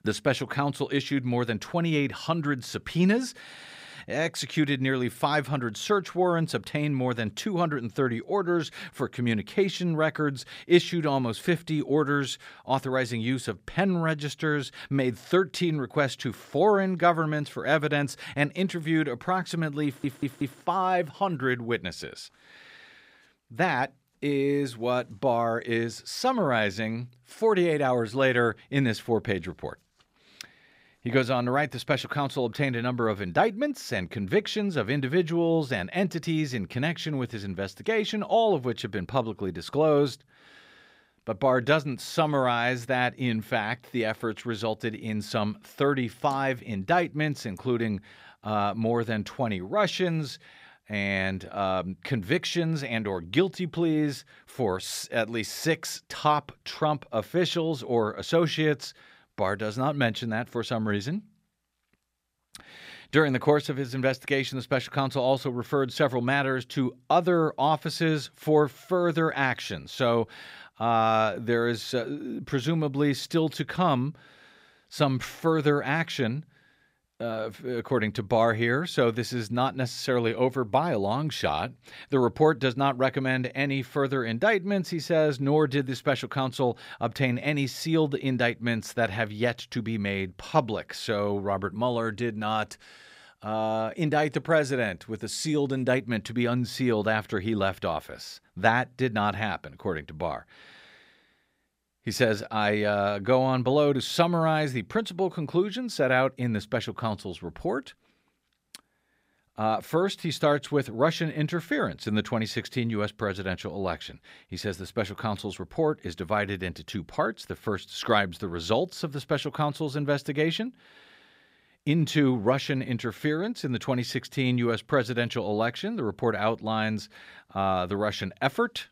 The special counsel issued more than 2,800 subpoenas, executed nearly 500 search warrants, obtained more than 230 orders for communication records, issued almost 50 orders authorizing use of pen registers, made 13 requests to foreign governments for evidence, and interviewed approximately 500 witnesses. That is what Barr is summarizing 48 hours later in this four page report he goes on to write the special counsel obtained a number of indictments and convictions of individuals and entities in connection with his investigation all of which have been publicly disclosed but barr doesn't summarize that in fact the efforts resulted in some 35 indictments including uh, more than 20 russians and um, convictions and or guilty pleas for s- at least six top trump officials or associates Barr does not mention that for some reason. During the course of his investigation, the special counsel also referred several matters to other offices for further action. So uh, there is uh, presumably still to come some further action. Uh, according to Barr, here. So, this is not necessarily over by a long shot. The report does not recommend any further indictments, he says, nor did the special counsel obtain any sealed indictments that have yet to be made public. So, Robert Mueller did not uh, indict the president with a sealed indictment to be unsealed after he left office. That did not happen, according to Barr. He says, I uh, go on below to summarize the principal conclusions set out in the special counsel's report. Uh, first, he starts with Russian interference in the 2016 U.S. presidential election. He says the special counsel's report is divided into two parts. The first describes the results of the special counsel's investigation. Into Russian interference in the 2016 U.S. presidential election. The report outlines uh, the Russian effort